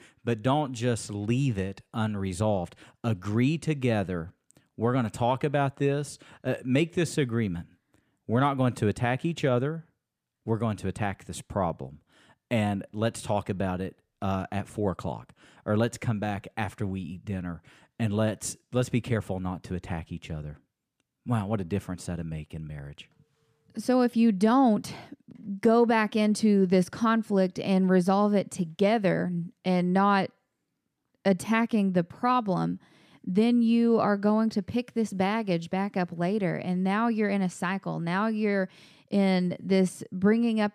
but don't just leave it unresolved. Agree together. We're going to talk about this. Uh, make this agreement. We're not going to attack each other. We're going to attack this problem. And let's talk about it uh, at four o'clock or let's come back after we eat dinner and let's let's be careful not to attack each other wow what a difference that would make in marriage so if you don't go back into this conflict and resolve it together and not attacking the problem then you are going to pick this baggage back up later and now you're in a cycle now you're in this bringing up